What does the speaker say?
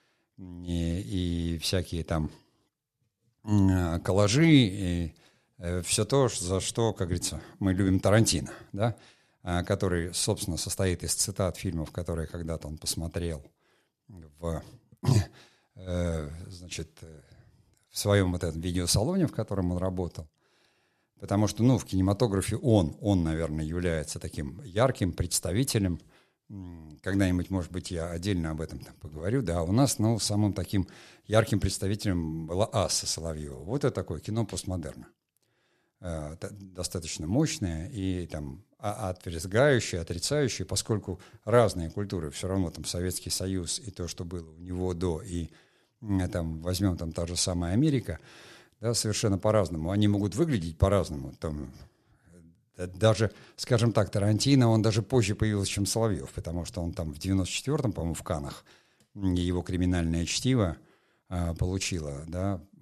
и, и всякие там коллажи и все то, за что, как говорится, мы любим Тарантино, да? который, собственно, состоит из цитат фильмов, которые когда-то он посмотрел в, значит, в своем вот этом видеосалоне, в котором он работал. Потому что ну, в кинематографе он, он, наверное, является таким ярким представителем когда-нибудь, может быть, я отдельно об этом поговорю, да, у нас, ну, самым таким ярким представителем была Аса Соловьева. Вот это такое кино постмодерна. Достаточно мощное и там отрезгающее, отрицающее, поскольку разные культуры, все равно там Советский Союз и то, что было у него до, и там возьмем там та же самая Америка, да, совершенно по-разному. Они могут выглядеть по-разному, там даже, скажем так, Тарантино он даже позже появился, чем Соловьев, потому что он там в девяносто м по-моему, в Канах его криминальное чтиво э, получило, да,